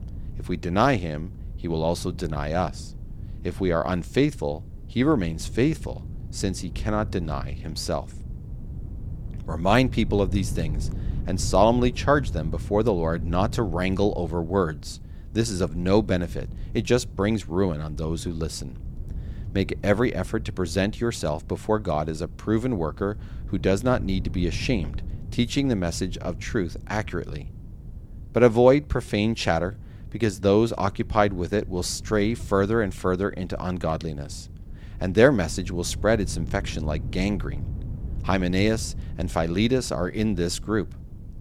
if we deny him he will also deny us if we are unfaithful he remains faithful since he cannot deny himself remind people of these things and solemnly charge them before the Lord not to wrangle over words. This is of no benefit, it just brings ruin on those who listen. Make every effort to present yourself before God as a proven worker who does not need to be ashamed, teaching the message of truth accurately. But avoid profane chatter, because those occupied with it will stray further and further into ungodliness, and their message will spread its infection like gangrene. Hymenaeus and Philetus are in this group.